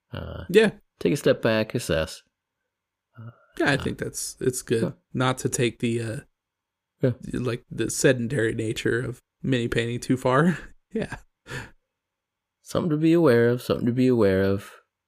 yeah, take a step back, assess. Uh, yeah, I uh, think that's it's good yeah. not to take the, uh, yeah. like the sedentary nature of mini painting too far. Yeah. Something to be aware of, something to be aware of.